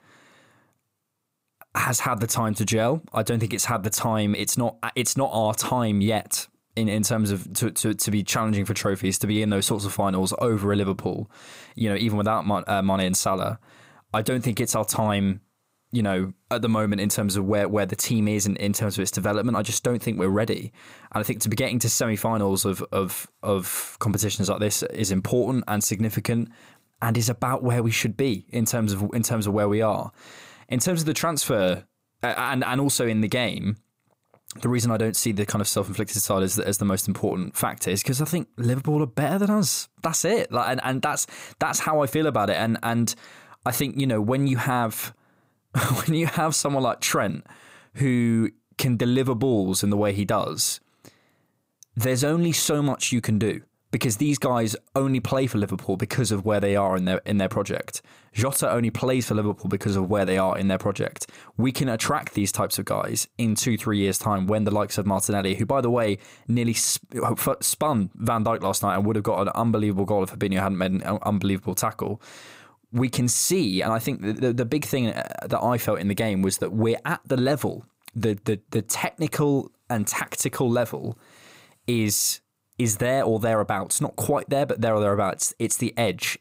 has had the time to gel. I don't think it's had the time. It's not. It's not our time yet in, in terms of to, to, to be challenging for trophies, to be in those sorts of finals over a Liverpool. You know, even without money and Salah, I don't think it's our time. You know. At the moment, in terms of where, where the team is and in terms of its development, I just don't think we're ready. And I think to be getting to semi-finals of of of competitions like this is important and significant, and is about where we should be in terms of in terms of where we are, in terms of the transfer and and also in the game. The reason I don't see the kind of self inflicted side as the, as the most important factor is because I think Liverpool are better than us. That's it. Like, and and that's that's how I feel about it. And and I think you know when you have. When you have someone like Trent, who can deliver balls in the way he does, there's only so much you can do because these guys only play for Liverpool because of where they are in their in their project. Jota only plays for Liverpool because of where they are in their project. We can attract these types of guys in two, three years time when the likes of Martinelli, who by the way nearly sp- f- spun Van Dyke last night and would have got an unbelievable goal if Fabinho hadn't made an unbelievable tackle. We can see, and I think the, the big thing that I felt in the game was that we're at the level, the, the the technical and tactical level, is is there or thereabouts. Not quite there, but there or thereabouts. It's, it's the edge.